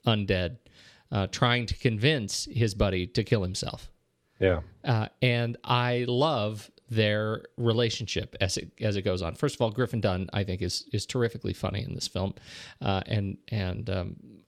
undead, uh, trying to convince his buddy to kill himself. Yeah. Uh, and I love their relationship as it as it goes on. First of all, Griffin Dunn, I think, is is terrifically funny in this film uh, and and um,